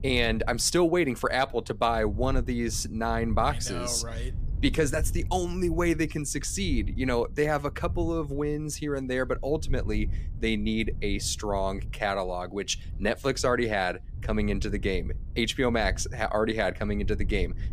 and I'm still waiting for Apple to buy one of these nine boxes. I know, right. Because that's the only way they can succeed. You know, they have a couple of wins here and there, but ultimately they need a strong catalog. Which Netflix already had coming into the game, HBO Max ha- already had coming into the game,